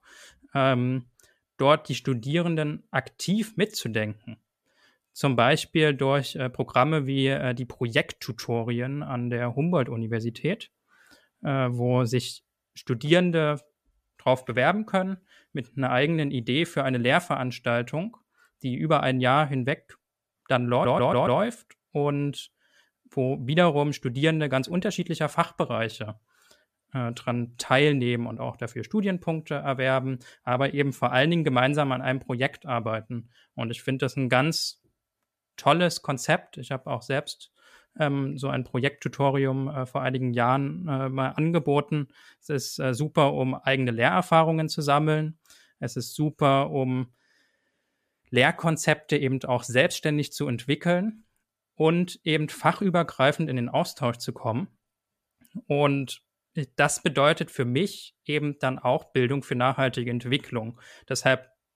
ähm, dort die Studierenden aktiv mitzudenken. Zum Beispiel durch äh, Programme wie äh, die Projekttutorien an der Humboldt-Universität, äh, wo sich Studierende drauf bewerben können mit einer eigenen Idee für eine Lehrveranstaltung, die über ein Jahr hinweg dann läuft und wo wiederum Studierende ganz unterschiedlicher Fachbereiche äh, daran teilnehmen und auch dafür Studienpunkte erwerben, aber eben vor allen Dingen gemeinsam an einem Projekt arbeiten. Und ich finde das ein ganz tolles Konzept. Ich habe auch selbst so ein Projekt-Tutorium vor einigen Jahren mal angeboten. Es ist super, um eigene Lehrerfahrungen zu sammeln. Es ist super, um Lehrkonzepte eben auch selbstständig zu entwickeln und eben fachübergreifend in den Austausch zu kommen. Und das bedeutet für mich eben dann auch Bildung für nachhaltige Entwicklung. Deshalb